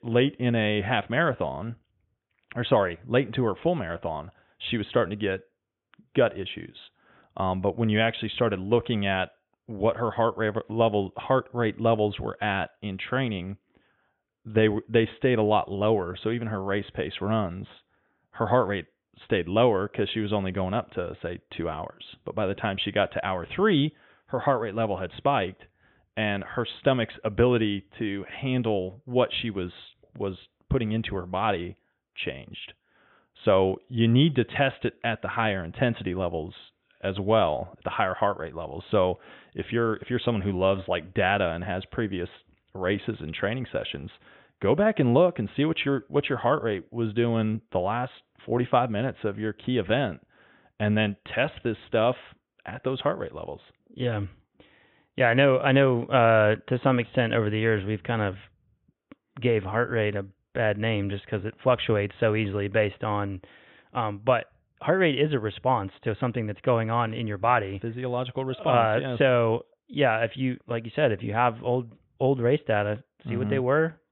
late in a half marathon or sorry late into her full marathon she was starting to get gut issues, um, but when you actually started looking at what her heart rate levels, heart rate levels were at in training, they they stayed a lot lower. So even her race pace runs, her heart rate stayed lower because she was only going up to say two hours. But by the time she got to hour three, her heart rate level had spiked, and her stomach's ability to handle what she was was putting into her body changed. So you need to test it at the higher intensity levels as well, at the higher heart rate levels. So if you're if you're someone who loves like data and has previous races and training sessions, go back and look and see what your what your heart rate was doing the last 45 minutes of your key event and then test this stuff at those heart rate levels. Yeah. Yeah, I know I know uh to some extent over the years we've kind of gave heart rate a bad name just because it fluctuates so easily based on um, but heart rate is a response to something that's going on it's in your body physiological response uh, yes. so yeah if you like you said if you have old old race data see mm-hmm. what they were